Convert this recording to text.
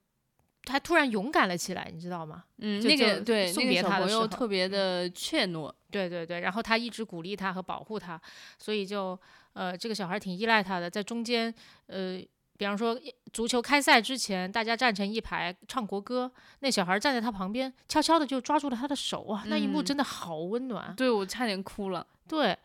他突然勇敢了起来，你知道吗？嗯，就就送嗯那个对，那别的朋友特别的怯懦、嗯。对对对，然后他一直鼓励他和保护他，所以就呃，这个小孩挺依赖他的，在中间呃。比方说，足球开赛之前，大家站成一排唱国歌，那小孩站在他旁边，悄悄的就抓住了他的手、啊，哇，那一幕真的好温暖，嗯、对我差点哭了。对